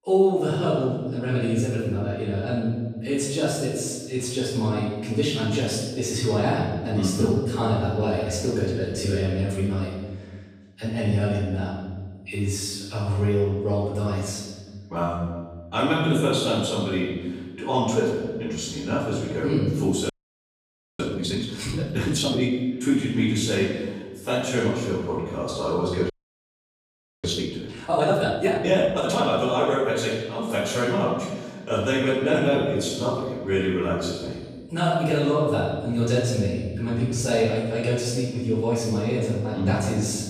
all the herbal remedies, everything like that you know and it's just it 's just my condition i 'm just this is who I am, and mm-hmm. it 's still kind of that way. I still go to bed at two a m every night, and any earlier than that is a real roll of the dice Wow, I remember the first time somebody on Twitter interestingly enough, as we go mm. full circle in these things somebody tweeted me to say. Thanks very much for your podcast. I always go to sleep to it. Oh, I love that. Yeah. Yeah. At the time, I thought I wrote back saying, Oh, thanks very much. And they went, No, no, it's lovely. It really relaxes me. No, we get a lot of that on You're Dead to Me. And when people say, I, I go to sleep with your voice in my ears, I'm like, mm-hmm. That is,